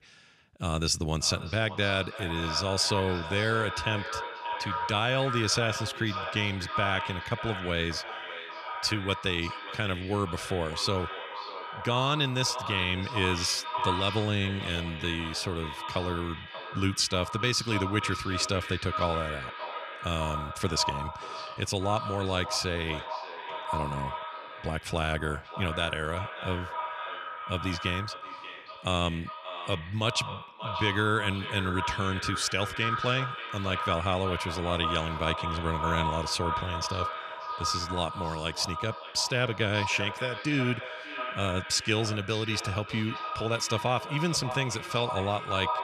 Uh, this is the one set in Baghdad. It is also their attempt to dial the assassin's creed games back in a couple of ways to what they kind of were before so gone in this game is the leveling and the sort of color loot stuff the basically the witcher 3 stuff they took all that out um, for this game it's a lot more like say i don't know black flag or you know that era of of these games um, a much bigger and and return to stealth gameplay unlike valhalla which was a lot of yelling vikings running around a lot of sword play and stuff this is a lot more like sneak up stab a guy shank that dude uh skills and abilities to help you pull that stuff off even some things that felt a lot like